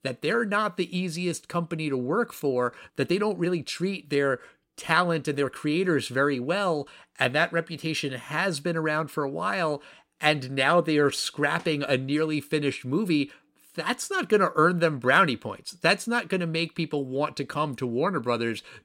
that they're not the easiest company to work for, that they don't really treat their talent and their creators very well. And that reputation has been around for a while. And now they are scrapping a nearly finished movie. That's not going to earn them brownie points. That's not going to make people want to come to Warner Brothers